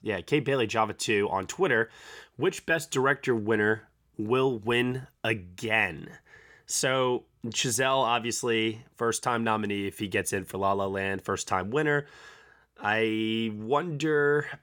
yeah, K Bailey Java Two on Twitter. Which Best Director winner will win again? So Chazelle, obviously first time nominee. If he gets in for La La Land, first time winner. I wonder